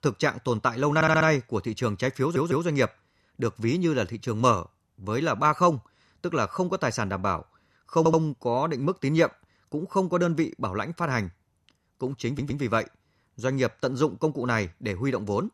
thực trạng tồn tại lâu nay của thị trường trái phiếu doanh nghiệp, được ví như là thị trường mở với là 3 không, tức là không có tài sản đảm bảo, không có định mức tín nhiệm cũng không có đơn vị bảo lãnh phát hành. Cũng chính vì vậy, doanh nghiệp tận dụng công cụ này để huy động vốn.